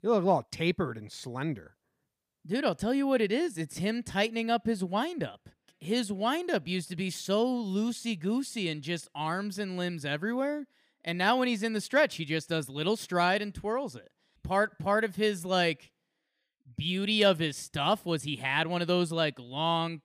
he looked a little tapered and slender. Dude, I'll tell you what it is. It's him tightening up his windup. His windup used to be so loosey goosey and just arms and limbs everywhere. And now, when he's in the stretch, he just does little stride and twirls it part part of his like beauty of his stuff was he had one of those like long